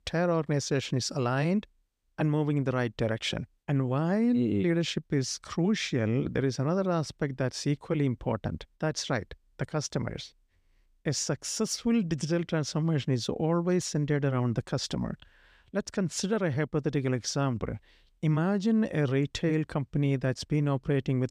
organization is aligned and moving in the right direction. And while leadership is crucial, there is another aspect that's equally important. That's right, the customers. A successful digital transformation is always centered around the customer. Let's consider a hypothetical example. Imagine a retail company that's been operating